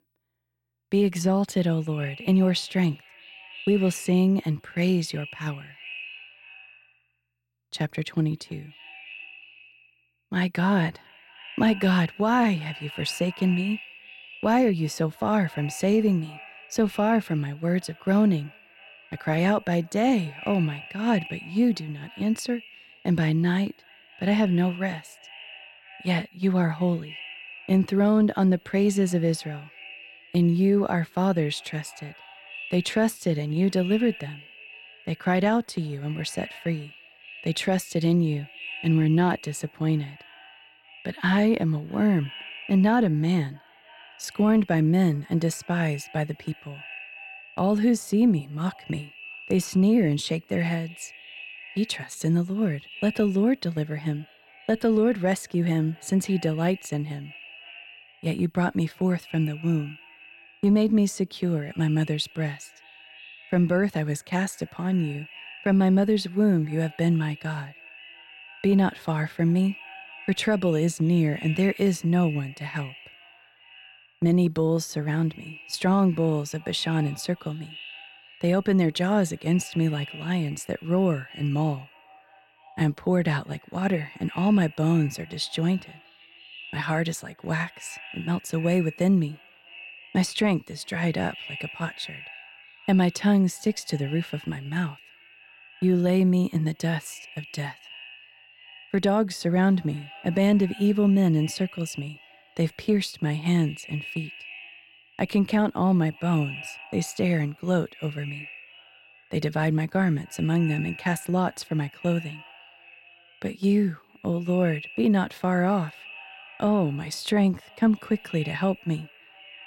Be exalted, O Lord, in your strength. We will sing and praise your power. Chapter 22 My God, my God, why have you forsaken me? Why are you so far from saving me, so far from my words of groaning? I cry out by day, O oh my God, but you do not answer, and by night, but I have no rest. Yet you are holy, enthroned on the praises of Israel. In you our fathers trusted. They trusted and you delivered them. They cried out to you and were set free. They trusted in you and were not disappointed. But I am a worm and not a man, scorned by men and despised by the people. All who see me mock me. They sneer and shake their heads. He trusts in the Lord. Let the Lord deliver him. Let the Lord rescue him, since he delights in him. Yet you brought me forth from the womb. You made me secure at my mother's breast. From birth I was cast upon you. From my mother's womb you have been my God. Be not far from me, for trouble is near and there is no one to help. Many bulls surround me, strong bulls of Bashan encircle me. They open their jaws against me like lions that roar and maul. I am poured out like water and all my bones are disjointed. My heart is like wax, it melts away within me my strength is dried up like a potsherd and my tongue sticks to the roof of my mouth you lay me in the dust of death for dogs surround me a band of evil men encircles me they've pierced my hands and feet. i can count all my bones they stare and gloat over me they divide my garments among them and cast lots for my clothing but you o oh lord be not far off oh my strength come quickly to help me.